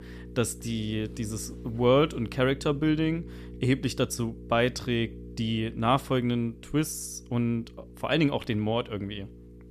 dass die, dieses World- und Character-Building erheblich dazu beiträgt, die nachfolgenden Twists und vor allen Dingen auch den Mord irgendwie